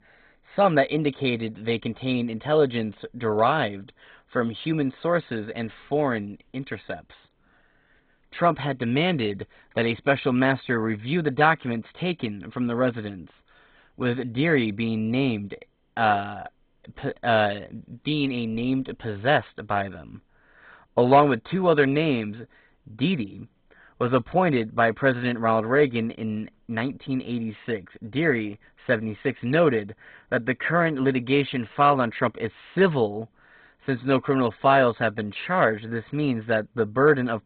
some that indicated they contained intelligence derived from human sources and foreign intercepts trump had demanded that a special master review the documents taken from the residents with deary being named uh, uh, being a named possessed by them along with two other names didi was appointed by president ronald reagan in 1986 deary 76 noted that the current litigation filed on trump is civil since no criminal files have been charged this means that the burden of